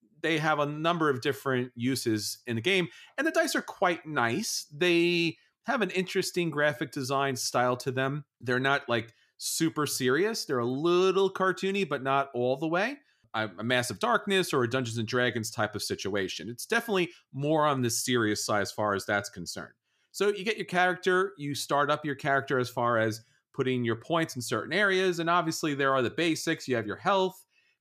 they have a number of different uses in the game, and the dice are quite nice. They. Have an interesting graphic design style to them. They're not like super serious. They're a little cartoony, but not all the way. A, a Massive Darkness or a Dungeons and Dragons type of situation. It's definitely more on the serious side as far as that's concerned. So you get your character, you start up your character as far as putting your points in certain areas. And obviously, there are the basics you have your health,